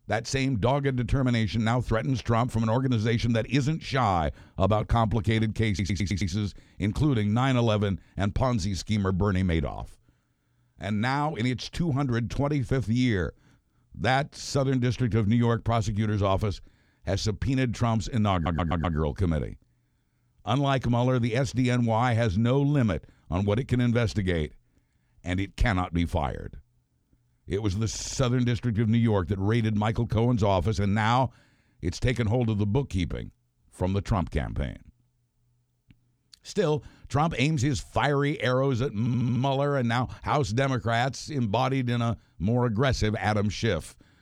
That same dogged determination now threatens Trump from an organization that isn't shy about complicated cases, including 9 11 and Ponzi schemer Bernie Madoff. And now, in its 225th year, that Southern District of New York prosecutor's office. Has subpoenaed Trump's inaugural committee. Unlike Mueller, the SDNY has no limit on what it can investigate, and it cannot be fired. It was the Southern District of New York that raided Michael Cohen's office, and now it's taken hold of the bookkeeping from the Trump campaign. Still, Trump aims his fiery arrows at Mueller, and now House Democrats, embodied in a more aggressive Adam Schiff.